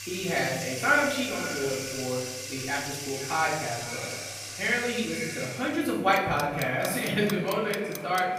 He has a sign up sheet on the board for the After School Podcast Club. Apparently, he listens to hundreds of white podcasts and has been motivated to start